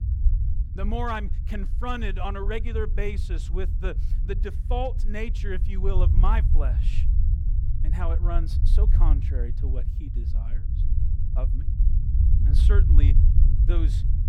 The more I'm confronted on a regular basis with the, the default nature, if you will, of my flesh and how it runs so contrary to what He desires of me. And certainly, those,